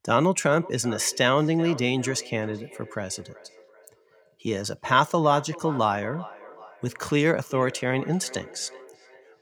Donald Trump is an astoundingly dangerous candidate for president. He is a pathological liar with clear authoritarian instincts.